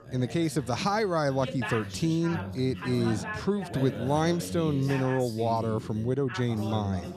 in the case of the High Rye Lucky 13, it is proofed with limestone mineral water from Widow Jane Mine.